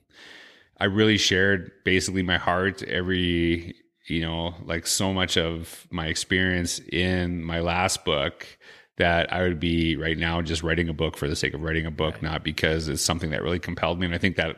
I really shared basically my heart every you know like so much of my experience in my last book. That I would be right now just writing a book for the sake of writing a book, right. not because it's something that really compelled me. And I think that